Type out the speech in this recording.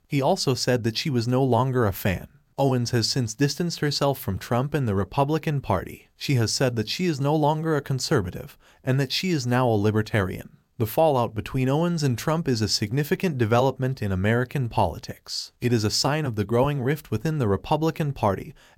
He also said that she was no longer a fan. Owens has since distanced herself from Trump and the Republican Party. She has said that she is no longer a conservative and that she is now a libertarian. The fallout between Owens and Trump is a significant development in American politics. It is a sign of the growing rift within the Republican Party